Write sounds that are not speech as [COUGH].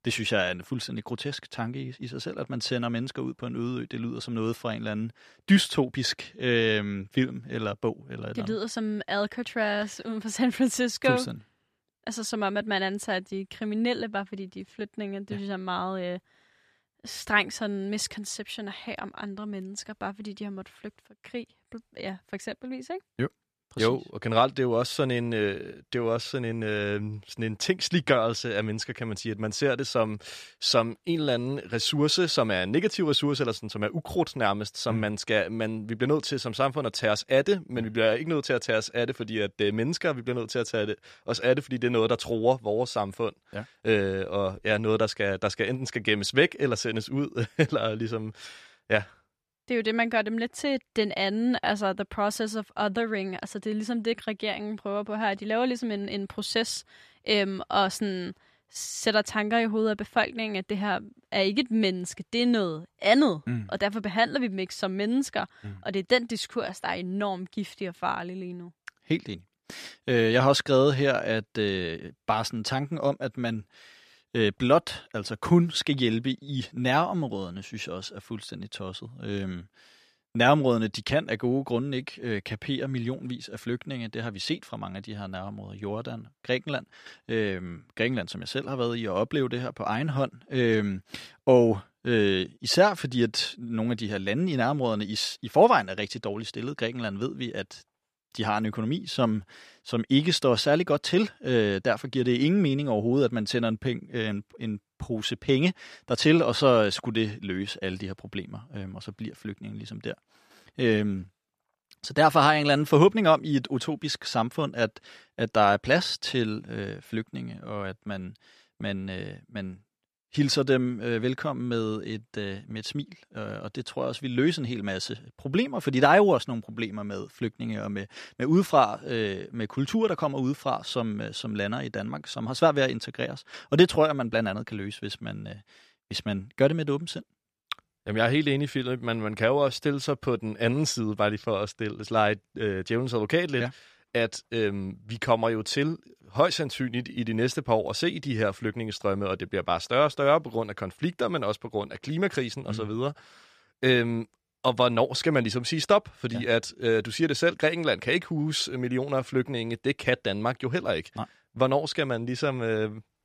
Det synes jeg er en fuldstændig grotesk tanke i, i sig selv, at man sender mennesker ud på en øde ø. Det lyder som noget fra en eller anden dystopisk øh, film eller bog. Eller det lyder andet. som Alcatraz uden for San Francisco. Fuldstand. Altså som om, at man anser, at de er kriminelle, bare fordi de er flytninger. Det synes jeg er meget øh, streng sådan misconception at have om andre mennesker, bare fordi de har måttet flygte fra krig, Ja, for eksempelvis, ikke? Jo. Jo, og generelt det er jo også sådan en øh, det er også sådan en øh, sådan en af mennesker kan man sige at man ser det som som en eller anden ressource som er en negativ ressource eller sådan, som er ukrudt nærmest som mm. man skal man vi bliver nødt til som samfund at tage os af det men vi bliver ikke nødt til at tage os af det fordi at det er mennesker vi bliver nødt til at tage os af det fordi det er noget der tror vores samfund ja. øh, og er noget der skal der skal enten skal gemmes væk eller sendes ud [LAUGHS] eller ligesom ja det er jo det man gør dem lidt til den anden altså the process of othering altså det er ligesom det regeringen prøver på her de laver ligesom en, en proces øhm, og sådan sætter tanker i hovedet af befolkningen at det her er ikke et menneske det er noget andet mm. og derfor behandler vi dem ikke som mennesker mm. og det er den diskurs der er enormt giftig og farlig lige nu helt enig øh, jeg har også skrevet her at øh, bare sådan tanken om at man blot altså kun skal hjælpe i nærområderne, synes jeg også er fuldstændig tosset. Øhm, nærområderne, de kan af gode grunde ikke æ, kapere millionvis af flygtninge. Det har vi set fra mange af de her nærområder. Jordan, Grækenland. Øhm, Grækenland, som jeg selv har været i at opleve det her på egen hånd. Øhm, og æ, især fordi, at nogle af de her lande i nærområderne is, i forvejen er rigtig dårligt stillet. Grækenland ved vi, at de har en økonomi, som som ikke står særlig godt til. Øh, derfor giver det ingen mening overhovedet, at man sender en, øh, en pose penge dertil, og så skulle det løse alle de her problemer, øh, og så bliver flygtningen ligesom der. Øh, så derfor har jeg en eller anden forhåbning om i et utopisk samfund, at, at der er plads til øh, flygtninge, og at man. man, øh, man hilser dem øh, velkommen med et øh, med et smil øh, og det tror jeg også vil løse en hel masse problemer fordi der er jo også nogle problemer med flygtninge og med med udefra, øh, med kultur der kommer udefra som øh, som lander i Danmark som har svært ved at integreres og det tror jeg man blandt andet kan løse hvis man øh, hvis man gør det med et åbent sind. Jamen jeg er helt enig Philip, men man kan jo også stille sig på den anden side, bare lige for at stille slide øh, jævnens advokat lidt. Ja at øhm, vi kommer jo til højst i de næste par år at se de her flygtningestrømme, og det bliver bare større og større på grund af konflikter, men også på grund af klimakrisen mm. osv. Øhm, og hvornår skal man ligesom sige stop? Fordi ja. at øh, du siger det selv, Grækenland kan ikke huse millioner af flygtninge, det kan Danmark jo heller ikke. Nej. Hvornår skal man ligesom,